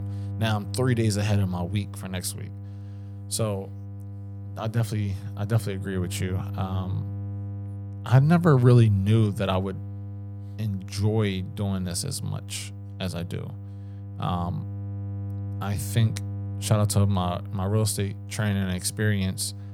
now i'm three days ahead of my week for next week so, I definitely, I definitely agree with you. Um, I never really knew that I would enjoy doing this as much as I do. Um, I think shout out to my my real estate training and experience.